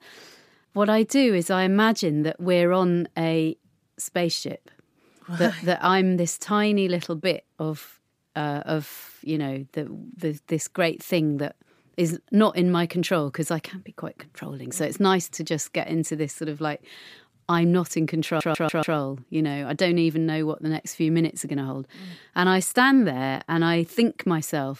what i do is i imagine that we're on a spaceship right. that, that i'm this tiny little bit of uh, of you know the, the this great thing that is not in my control because i can't be quite controlling so it's nice to just get into this sort of like I'm not in control, you know. I don't even know what the next few minutes are going to hold. Mm. And I stand there and I think myself